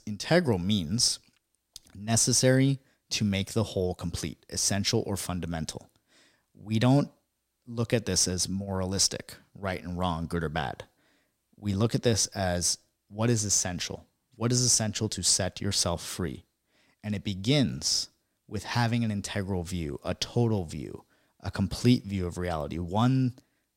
integral means necessary to make the whole complete, essential or fundamental. We don't look at this as moralistic, right and wrong, good or bad. We look at this as what is essential, what is essential to set yourself free. And it begins. With having an integral view, a total view, a complete view of reality, one